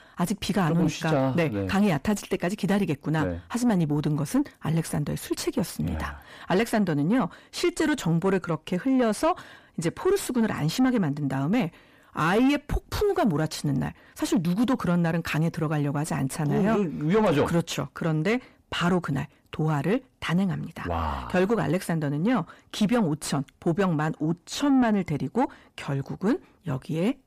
아직 비가 안 오니까 네, 네 강이 얕아질 때까지 기다리겠구나. 네. 하지만 이 모든 것은 알렉산더의 술책이었습니다. 네. 알렉산더는요 실제로 정보를 그렇게 흘려서 이제 포르스군을 안심하게 만든 다음에. 아예 폭풍우가 몰아치는 날. 사실 누구도 그런 날은 강에 들어가려고 하지 않잖아요. 어, 위, 위험하죠. 그렇죠. 그런데 바로 그날 도하를 단행합니다. 와. 결국 알렉산더는요 기병 오천, 보병 만 오천만을 데리고 결국은 여기에